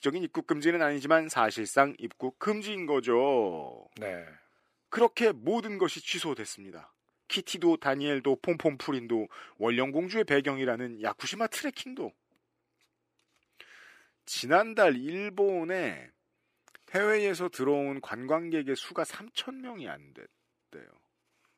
입국금지는 아니지만 사실상 입국금지인 거죠. 네. 그렇게 모든 것이 취소됐습니다. 키티도 다니엘도 폼폼프린도 원령공주의 배경이라는 야쿠시마 트래킹도 지난달 일본에 해외에서 들어온 관광객의 수가 3천 명이 안 됐대요.